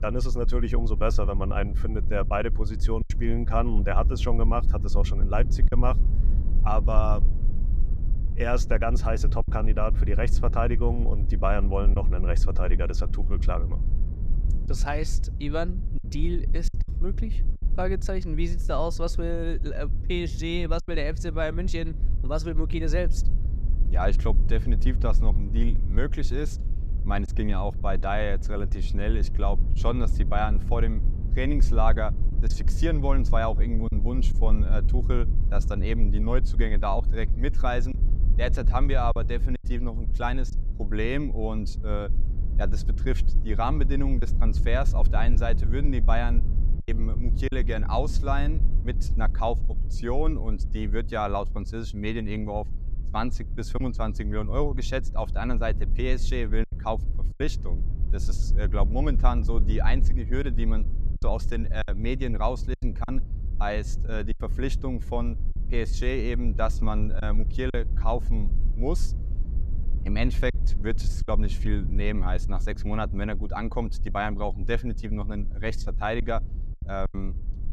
Dann ist es natürlich umso besser, wenn man einen findet, der beide Positionen spielen kann und der hat es schon gemacht, hat es auch schon in Leipzig gemacht. Aber er ist der ganz heiße Topkandidat für die Rechtsverteidigung und die Bayern wollen noch einen Rechtsverteidiger, das hat Tuchel klar gemacht. Das heißt, Ivan, ein Deal ist doch möglich? Fragezeichen. Wie sieht's da aus? Was will PSG? Was will der FC Bayern München? Und was will Mukiene selbst? Ja, ich glaube definitiv, dass noch ein Deal möglich ist. Ich meine, es ging ja auch bei Daia jetzt relativ schnell. Ich glaube schon, dass die Bayern vor dem Trainingslager das fixieren wollen. Es war ja auch irgendwo ein Wunsch von äh, Tuchel, dass dann eben die Neuzugänge da auch direkt mitreisen. Derzeit haben wir aber definitiv noch ein kleines Problem und äh, ja, das betrifft die Rahmenbedingungen des Transfers. Auf der einen Seite würden die Bayern eben Mukiele gern ausleihen mit einer Kaufoption und die wird ja laut französischen Medien irgendwo auf 20 bis 25 Millionen Euro geschätzt. Auf der anderen Seite PSG will eine Kaufverpflichtung. Das ist glaube momentan so die einzige Hürde, die man so aus den äh, Medien rauslesen kann, heißt äh, die Verpflichtung von PSG eben, dass man äh, Mukiele kaufen muss. Im Endeffekt wird es, glaube ich, nicht viel nehmen. Heißt, nach sechs Monaten, wenn er gut ankommt, die Bayern brauchen definitiv noch einen Rechtsverteidiger.